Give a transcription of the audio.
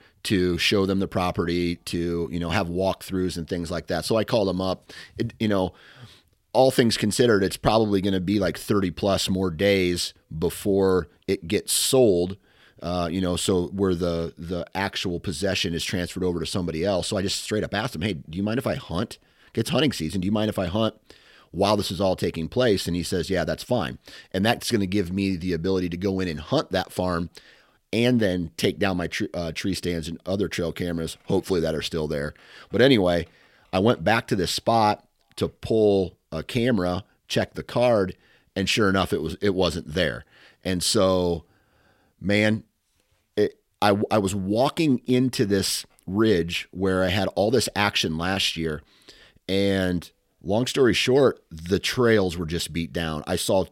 to show them the property, to you know have walkthroughs and things like that. So I called him up, it, you know, all things considered, it's probably going to be like 30 plus more days before it gets sold, uh, you know, so where the the actual possession is transferred over to somebody else. So I just straight up asked him, hey, do you mind if I hunt? It's hunting season. Do you mind if I hunt while this is all taking place? And he says, yeah, that's fine. And that's going to give me the ability to go in and hunt that farm and then take down my tre- uh, tree stands and other trail cameras hopefully that are still there but anyway i went back to this spot to pull a camera check the card and sure enough it was it wasn't there and so man it, i i was walking into this ridge where i had all this action last year and long story short the trails were just beat down i saw